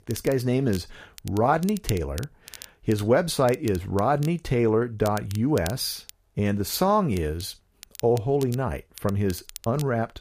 This guy's name is Rodney Taylor. His website is rodneytaylor.us, and the song is "Oh Holy Night" from his "Unwrapped